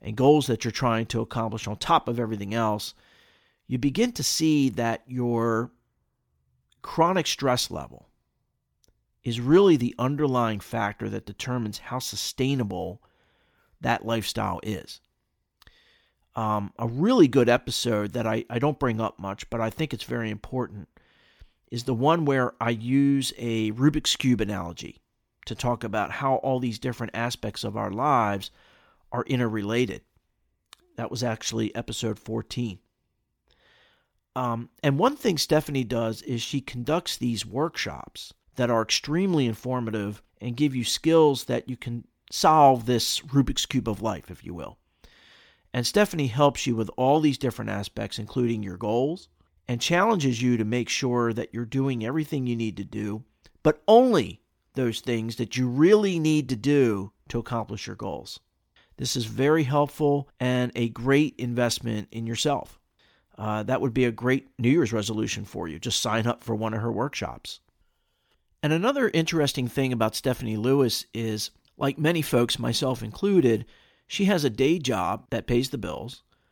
and goals that you're trying to accomplish on top of everything else, you begin to see that your chronic stress level is really the underlying factor that determines how sustainable that lifestyle is. Um, a really good episode that I, I don't bring up much, but I think it's very important. Is the one where I use a Rubik's Cube analogy to talk about how all these different aspects of our lives are interrelated. That was actually episode 14. Um, and one thing Stephanie does is she conducts these workshops that are extremely informative and give you skills that you can solve this Rubik's Cube of life, if you will. And Stephanie helps you with all these different aspects, including your goals. And challenges you to make sure that you're doing everything you need to do, but only those things that you really need to do to accomplish your goals. This is very helpful and a great investment in yourself. Uh, that would be a great New Year's resolution for you. Just sign up for one of her workshops. And another interesting thing about Stephanie Lewis is like many folks, myself included, she has a day job that pays the bills.